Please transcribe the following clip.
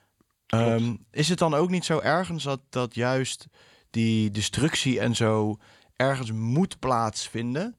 is het dan ook niet zo ergens dat, dat juist... Die destructie enzo ergens moet plaatsvinden